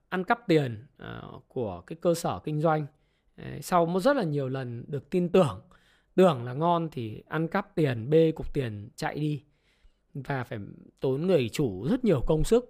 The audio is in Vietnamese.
ăn cắp tiền của cái cơ sở kinh doanh sau một rất là nhiều lần được tin tưởng, tưởng là ngon thì ăn cắp tiền, bê cục tiền chạy đi và phải tốn người chủ rất nhiều công sức